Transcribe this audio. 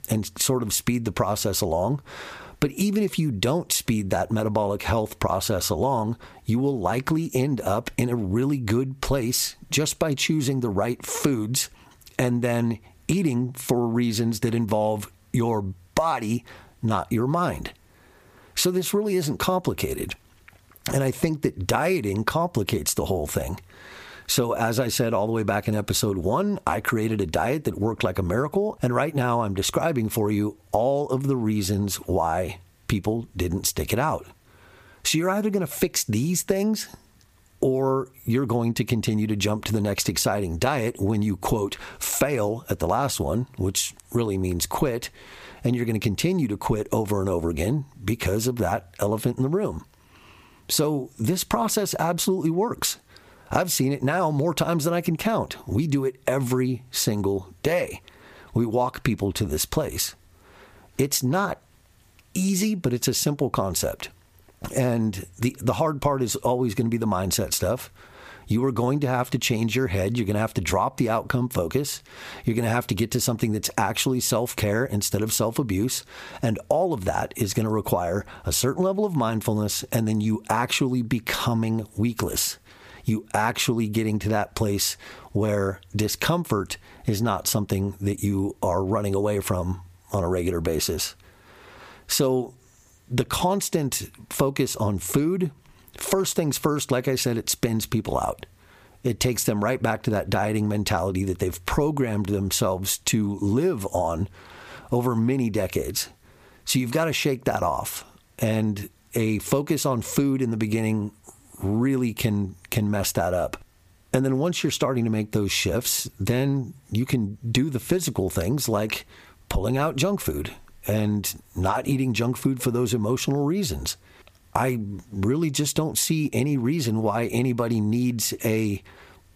and sort of speed the process along. But even if you don't speed that metabolic health process along, you will likely end up in a really good place just by choosing the right foods and then eating for reasons that involve your body, not your mind. So this really isn't complicated. And I think that dieting complicates the whole thing. So, as I said all the way back in episode one, I created a diet that worked like a miracle. And right now I'm describing for you all of the reasons why people didn't stick it out. So, you're either going to fix these things or you're going to continue to jump to the next exciting diet when you quote fail at the last one, which really means quit. And you're going to continue to quit over and over again because of that elephant in the room. So, this process absolutely works. I've seen it now more times than I can count. We do it every single day. We walk people to this place. It's not easy, but it's a simple concept. And the, the hard part is always going to be the mindset stuff. You are going to have to change your head. You're going to have to drop the outcome focus. You're going to have to get to something that's actually self care instead of self abuse. And all of that is going to require a certain level of mindfulness and then you actually becoming weakless. You actually getting to that place where discomfort is not something that you are running away from on a regular basis. So, the constant focus on food, first things first, like I said, it spins people out. It takes them right back to that dieting mentality that they've programmed themselves to live on over many decades. So, you've got to shake that off. And a focus on food in the beginning really can can mess that up. And then once you're starting to make those shifts, then you can do the physical things like pulling out junk food and not eating junk food for those emotional reasons. I really just don't see any reason why anybody needs a